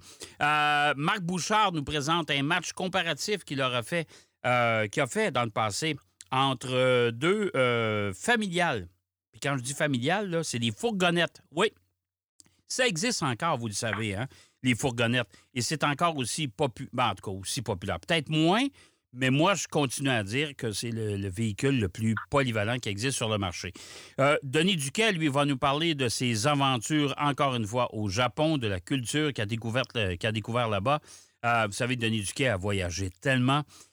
Marc Bouchard nous présente un match comparatif qu'il aura fait. Euh, qui a fait dans le passé entre euh, deux euh, familiales. Puis quand je dis familiales, c'est les fourgonnettes. Oui, ça existe encore, vous le savez, hein, les fourgonnettes. Et c'est encore aussi, popu- ben, en cas, aussi populaire. Peut-être moins, mais moi, je continue à dire que c'est le, le véhicule le plus polyvalent qui existe sur le marché. Euh, Denis Duquet, lui, va nous parler de ses aventures, encore une fois, au Japon, de la culture qu'il a découvert là-bas. Euh, vous savez, Denis Duquet a voyagé tellement.